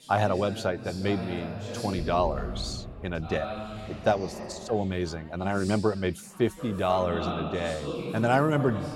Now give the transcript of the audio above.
I had a website that made me $20 in a day. Like that was so amazing. And then I remember it made $50 in a day. And then I remember